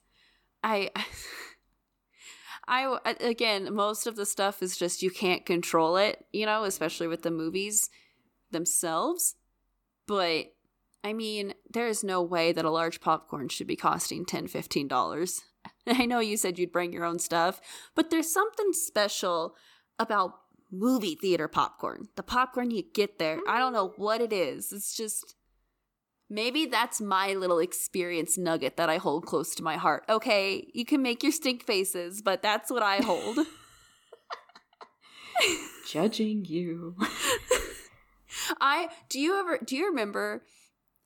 I I again, most of the stuff is just you can't control it, you know, especially with the movies themselves, but I mean, there is no way that a large popcorn should be costing $10, $15. I know you said you'd bring your own stuff, but there's something special about movie theater popcorn. The popcorn you get there, I don't know what it is. It's just maybe that's my little experience nugget that I hold close to my heart. Okay, you can make your stink faces, but that's what I hold. Judging you. i do you ever do you remember